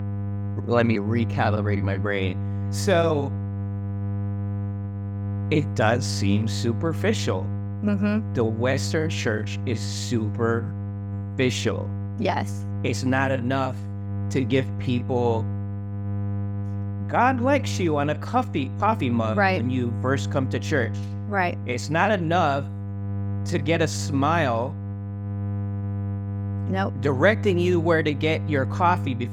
let me recalibrate my brain. So. It does seem superficial. Mm-hmm. The Western Church is superficial. Yes. It's not enough to give people God likes you on a coffee coffee mug right. when you first come to church. Right. It's not enough to get a smile. No. Nope. Directing you where to get your coffee